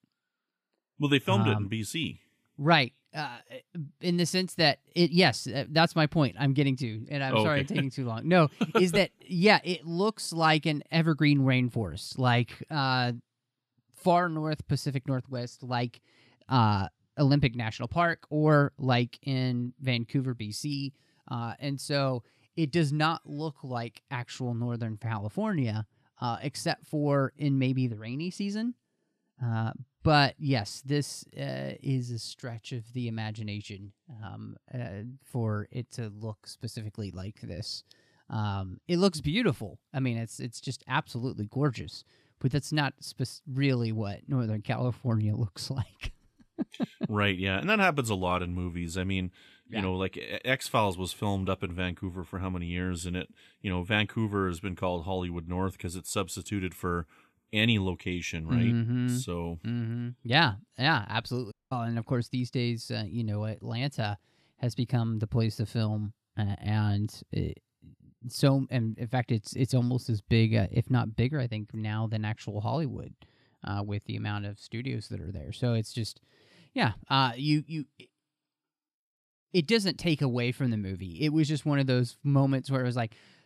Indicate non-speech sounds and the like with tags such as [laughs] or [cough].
Well, they filmed um, it in BC. Right. Uh, in the sense that it, yes, that's my point I'm getting to, and I'm oh, sorry, okay. I'm taking too long. No, [laughs] is that, yeah, it looks like an evergreen rainforest, like uh, far north Pacific Northwest, like uh, Olympic National Park, or like in Vancouver, BC. Uh, and so it does not look like actual Northern California, uh, except for in maybe the rainy season. Uh, But yes, this uh, is a stretch of the imagination um, uh, for it to look specifically like this. Um, It looks beautiful. I mean, it's it's just absolutely gorgeous. But that's not spe- really what Northern California looks like, [laughs] right? Yeah, and that happens a lot in movies. I mean, you yeah. know, like X Files was filmed up in Vancouver for how many years, and it, you know, Vancouver has been called Hollywood North because it's substituted for any location right mm-hmm. so mm-hmm. yeah yeah absolutely well and of course these days uh, you know atlanta has become the place to film uh, and it, so and in fact it's it's almost as big uh, if not bigger i think now than actual hollywood uh with the amount of studios that are there so it's just yeah uh you you it doesn't take away from the movie it was just one of those moments where it was like